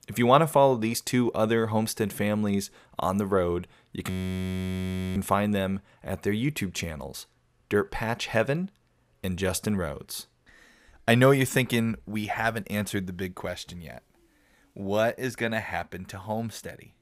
If you want to follow these two other homestead families on the road, you can find them at their YouTube channels, Dirt Patch Heaven and Justin Rhodes. I know you're thinking we haven't answered the big question yet. What is going to happen to Homesteady?